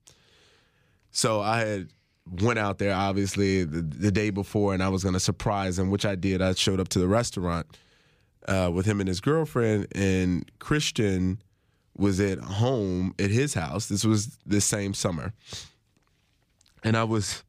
So I had went out there obviously the, the day before, and I was gonna surprise him, which I did. I showed up to the restaurant uh, with him and his girlfriend, and Christian was at home at his house this was the same summer and i was